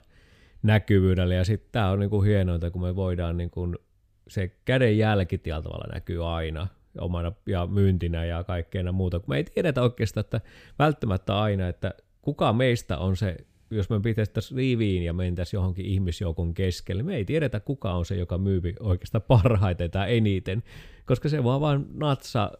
näkyvyydellä, ja sitten tämä on niin kuin hienoita, kun me voidaan niin kuin se käden jälki tavalla näkyy aina ja omana ja myyntinä ja kaikkeena muuta, kun me ei tiedetä oikeastaan, että välttämättä aina, että kuka meistä on se, jos me pitäisi tässä riviin ja mentäisi johonkin ihmisjoukon keskelle, me ei tiedetä kuka on se, joka myy oikeastaan parhaiten tai eniten, koska se voi vaan vaan natsa